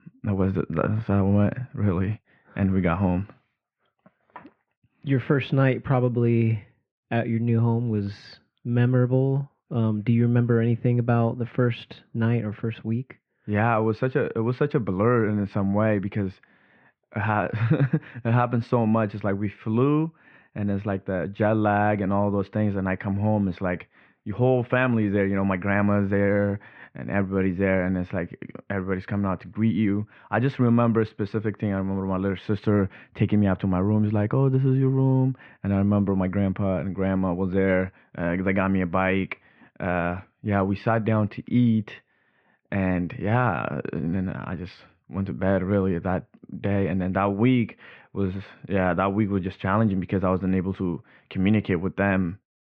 that was the that's how we went really and we got home. Your first night probably at your new home was memorable. Um, do you remember anything about the first night or first week? Yeah, it was such a it was such a blur in some way because it, had, it happened so much. It's like we flew, and it's like the jet lag and all those things. And I come home, it's like your whole family's there. You know, my grandma's there and everybody's there, and it's like everybody's coming out to greet you. I just remember a specific thing. I remember my little sister taking me out to my room. She's like, oh, this is your room. And I remember my grandpa and grandma was there. Uh, they got me a bike. Uh, yeah, we sat down to eat. And, yeah, and then I just went to bed, really, that day. And then that week was, yeah, that week was just challenging because I wasn't able to communicate with them